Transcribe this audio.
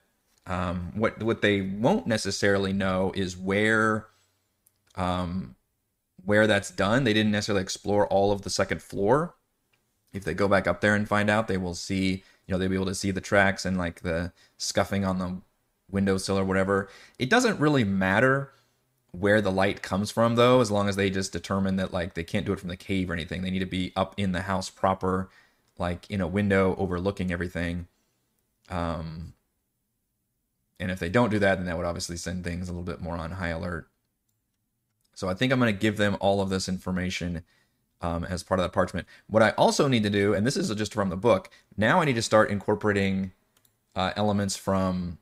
Um, what what they won't necessarily know is where um where that's done they didn't necessarily explore all of the second floor if they go back up there and find out they will see you know they'll be able to see the tracks and like the scuffing on the windowsill or whatever it doesn't really matter where the light comes from though as long as they just determine that like they can't do it from the cave or anything they need to be up in the house proper like in a window overlooking everything um and if they don't do that, then that would obviously send things a little bit more on high alert. So I think I'm going to give them all of this information um, as part of that parchment. What I also need to do, and this is just from the book, now I need to start incorporating uh, elements from